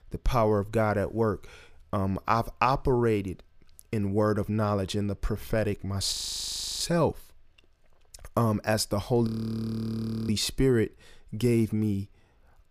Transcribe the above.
the power of God at work um, I've operated in word of knowledge in the prophetic myself um, as the Holy Spirit gave me